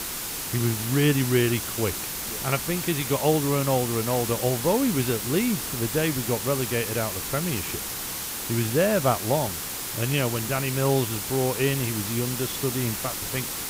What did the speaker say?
he was really really quick yeah. and i think as he got older and older and older although he was at leeds to the day we got relegated out of the premiership he was there that long and you know when danny mills was brought in he was the understudy in fact i think